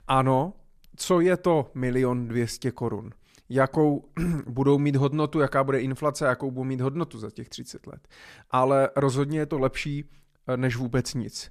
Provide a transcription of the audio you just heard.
Ano, co je to milion dvěstě korun? jakou budou mít hodnotu jaká bude inflace jakou budou mít hodnotu za těch 30 let. Ale rozhodně je to lepší než vůbec nic.